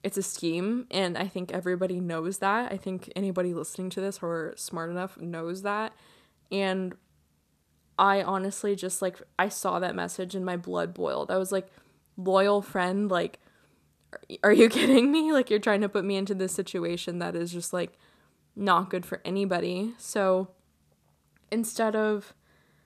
it's a scheme and i think everybody knows that i think anybody listening to this who are smart enough knows that and i honestly just like i saw that message and my blood boiled i was like loyal friend like are you kidding me like you're trying to put me into this situation that is just like not good for anybody so instead of